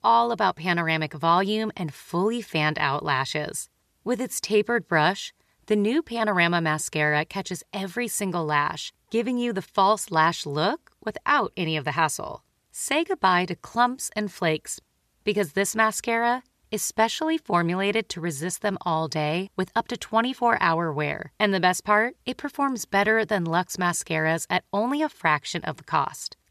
all about panoramic volume and fully fanned out lashes. With its tapered brush, the new Panorama Mascara catches every single lash, giving you the false lash look without any of the hassle. Say goodbye to clumps and flakes because this mascara especially formulated to resist them all day with up to 24 hour wear and the best part it performs better than luxe mascaras at only a fraction of the cost